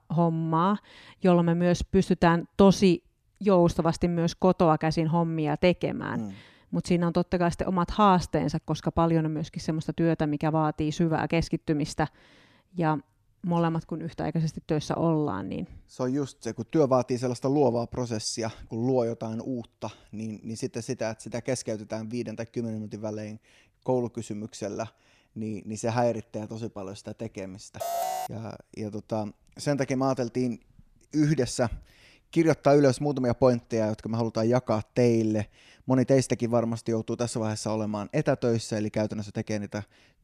hommaa, jolloin me myös pystytään tosi joustavasti myös kotoa käsin hommia tekemään. Mm. Mutta siinä on totta kai sitten omat haasteensa, koska paljon on myöskin sellaista työtä, mikä vaatii syvää keskittymistä. Ja molemmat kun yhtäaikaisesti töissä ollaan, niin... Se on just se, kun työ vaatii sellaista luovaa prosessia, kun luo jotain uutta, niin, niin sitten sitä, että sitä keskeytetään viiden tai kymmenen minuutin välein koulukysymyksellä, niin, niin se häiritteää tosi paljon sitä tekemistä. Ja, ja tota, sen takia me ajateltiin yhdessä Kirjoittaa ylös muutamia pointteja, jotka me halutaan jakaa teille. Moni teistäkin varmasti joutuu tässä vaiheessa olemaan etätöissä, eli käytännössä tekee niitä